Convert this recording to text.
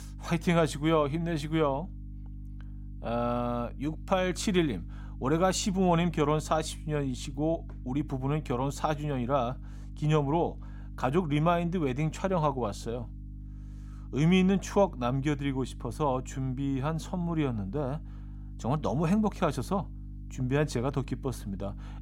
화이팅 하시고요. 힘내시고요. 아, 6871님. 올해가 시부모님 결혼 4 0년이시고 우리 부부는 결혼 4주년이라 기념으로 가족 리마인드 웨딩 촬영하고 왔어요. 의미 있는 추억 남겨드리고 싶어서 준비한 선물이었는데 정말 너무 행복해하셔서 준비한 제가 더 기뻤습니다.